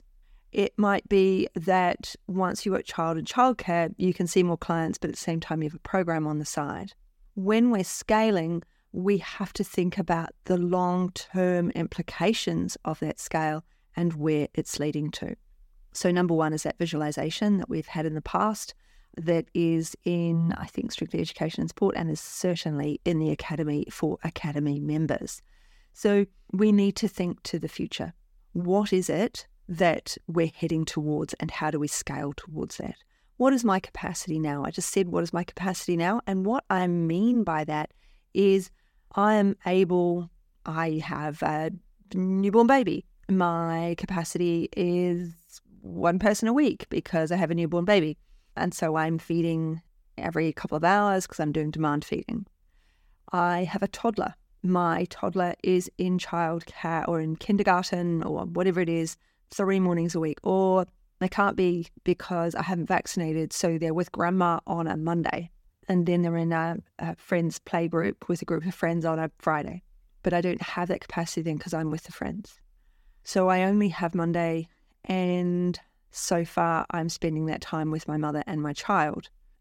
It might be that once you work child and childcare, you can see more clients, but at the same time, you have a program on the side. When we're scaling, we have to think about the long term implications of that scale and where it's leading to. So, number one is that visualization that we've had in the past, that is in, I think, strictly education and support, and is certainly in the Academy for Academy members. So, we need to think to the future what is it? That we're heading towards, and how do we scale towards that? What is my capacity now? I just said, What is my capacity now? And what I mean by that is, I am able, I have a newborn baby. My capacity is one person a week because I have a newborn baby. And so I'm feeding every couple of hours because I'm doing demand feeding. I have a toddler. My toddler is in childcare or in kindergarten or whatever it is. Three mornings a week, or they can't be because I haven't vaccinated. So they're with grandma on a Monday, and then they're in a, a friend's play group with a group of friends on a Friday. But I don't have that capacity then because I'm with the friends. So I only have Monday, and so far I'm spending that time with my mother and my child,